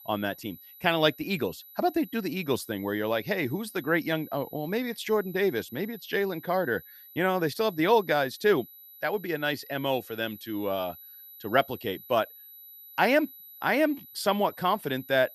on that team. Kind of like the Eagles. How about they do the Eagles thing, where you're like, "Hey, who's the great young? Oh, well, maybe it's Jordan Davis. Maybe it's Jalen Carter. You know, they still have the old guys too. That would be a nice mo for them to uh to replicate. But I am I am somewhat confident that